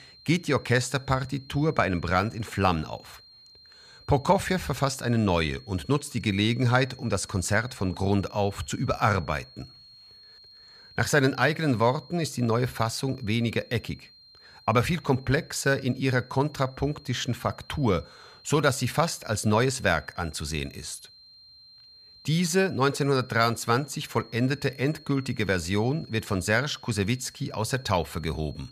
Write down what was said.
geht die Orchesterpartitur bei einem Brand in Flammen auf. Prokofjew verfasst eine neue und nutzt die Gelegenheit, um das Konzert von Grund auf zu überarbeiten. Nach seinen eigenen Worten ist die neue Fassung weniger eckig, aber viel komplexer in ihrer kontrapunktischen Faktur, so dass sie fast als neues Werk anzusehen ist. Diese 1923 vollendete endgültige Version wird von Serge Kusewitzki aus der Taufe gehoben.